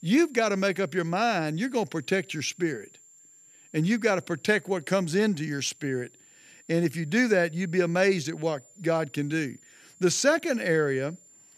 you've got to make up your mind you're going to protect your spirit and you've got to protect what comes into your spirit and if you do that, you'd be amazed at what God can do. The second area